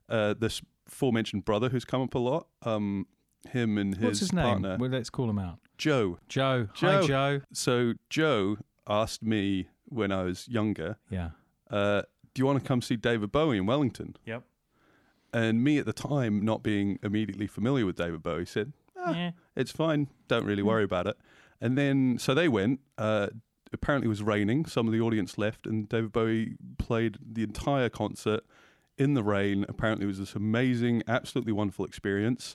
this aforementioned brother who's come up a lot. Um, him and his What's his partner, name? Well, let's call him out. Joe. Joe. Joe. Hi, Joe. So, Joe. Asked me when I was younger, yeah. uh, do you want to come see David Bowie in Wellington? Yep. And me at the time, not being immediately familiar with David Bowie, said, ah, yeah. it's fine, don't really mm-hmm. worry about it. And then, so they went, uh, apparently it was raining, some of the audience left, and David Bowie played the entire concert in the rain. Apparently it was this amazing, absolutely wonderful experience.